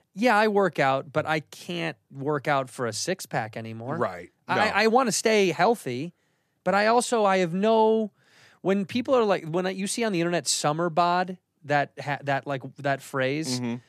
yeah i work out but i can't work out for a six-pack anymore right no. i, I want to stay healthy but i also i have no when people are like when I- you see on the internet summer bod that ha- that like that phrase mm-hmm.